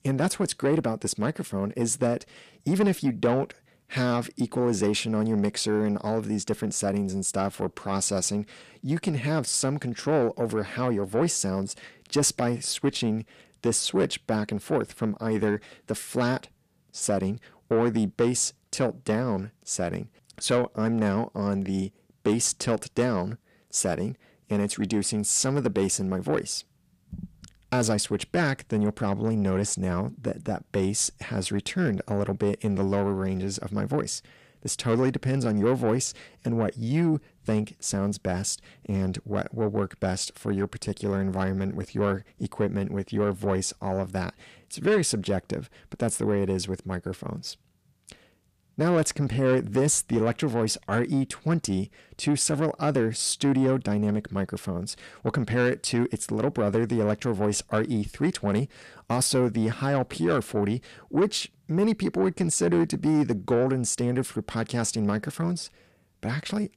and that's what's great about this microphone is that even if you don't have equalization on your mixer and all of these different settings and stuff or processing you can have some control over how your voice sounds just by switching this switch back and forth from either the flat setting or the bass tilt down setting. So I'm now on the bass tilt down setting and it's reducing some of the bass in my voice. As I switch back, then you'll probably notice now that that bass has returned a little bit in the lower ranges of my voice. This totally depends on your voice and what you think sounds best and what will work best for your particular environment with your equipment, with your voice, all of that. It's very subjective, but that's the way it is with microphones. Now let's compare this the Electro-Voice RE20 to several other studio dynamic microphones. We'll compare it to its little brother the Electro-Voice RE320, also the Heil PR40, which many people would consider to be the golden standard for podcasting microphones, but actually